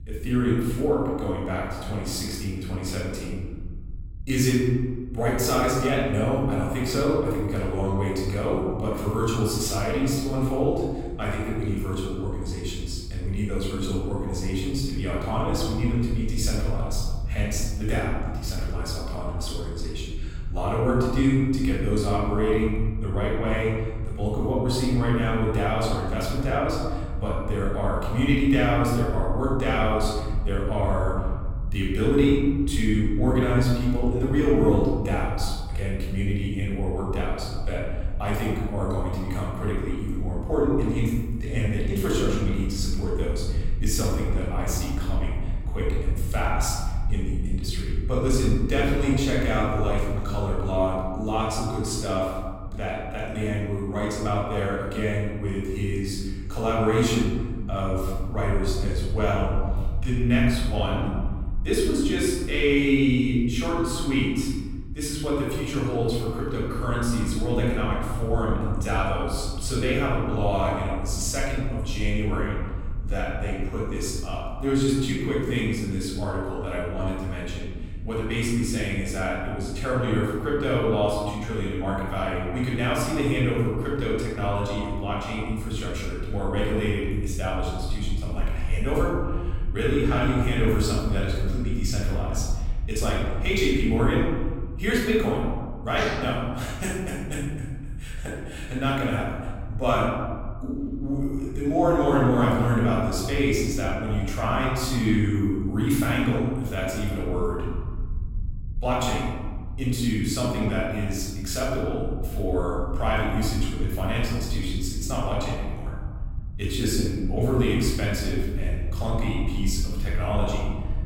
Ethereum fork going back to 2016, 2017. Is it Right sized yet? No, I don't think so. I think we've got a long way to go. But for virtual societies to unfold, I think that we need virtual organizations. And we need those virtual organizations to be autonomous. We need them to be decentralized, hence the DAO, the Decentralized Autonomous Organization. A lot of work to do to get those operating the right way. The bulk of what we're seeing right now with DAOs are investment DAOs, but there are community DAOs, there are work DAOs, there are the ability. To organize people in the real world DAOs, again, community and/or work DAOs that I think are going to become critically even more important, and the inf- and the infrastructure we need to support those is something that I see coming quick and fast in the industry. But listen, definitely check out the Life in Color blog. Lots of good stuff that that Liang Wu writes about there. Again, with his collaboration of writers as well. The next one. This was just a short and sweet. This is what the future holds for cryptocurrencies, the World Economic Forum and Davos. So they have a blog and it was the 2nd of January that they put this up. There was just two quick things in this article that I wanted to mention. What they're basically saying is that it was a terrible year for crypto, loss of 2 trillion in market value. We could now see the handover of crypto technology and blockchain infrastructure to more regulated and established institutions. I'm like, a handover? Really? How do you hand over something that is completely decentralized? It's like, hey, JP Morgan, here's Bitcoin, right? no. not going to happen. But w- w- the more and more and more I've learned about this space is that when you try to refangle, if that's even a word, blockchain into something that is acceptable for private usage within financial institutions, it's not blockchain anymore. It's just an overly expensive and clunky piece of technology